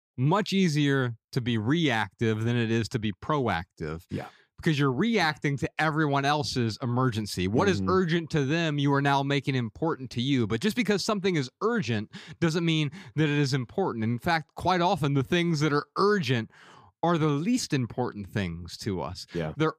much easier to be reactive than it is to be proactive, yeah. Because you're reacting to everyone else's emergency. What mm. is urgent to them, you are now making important to you. But just because something is urgent doesn't mean that it is important. In fact, quite often the things that are urgent are the least important things to us. Yeah. they're